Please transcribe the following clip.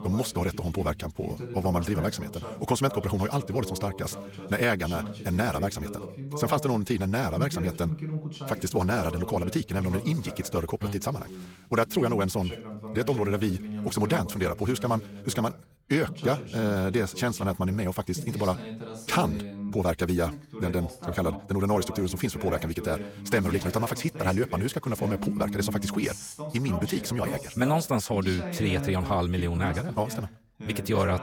de måste ha rätt att ha en påverkan på vad, vad man vill driva verksamheten. Och Konsumentkooperation har ju alltid varit som starkast när ägarna är nära verksamheten. Sen fanns det någon tid när nära verksamheten faktiskt var nära den lokala butiken, även om den ingick i ett större kopplat mm. ett sammanhang. Och där tror jag nog en sammanhang. Det är ett område där vi också modernt funderar på hur ska man, hur ska man öka eh, det känslan att man är med och faktiskt inte bara kan påverka via den, den, ska vi kalla det, den ordinarie strukturen som finns för påverkan, vilket det är stämmer och liknande, utan man faktiskt hittar det här löpande. Hur ska jag kunna få vara med och påverka det som faktiskt sker? i min butik som jag äger. Men någonstans har du tre, tre och miljon ägare. Ja, det stämmer. Vilket gör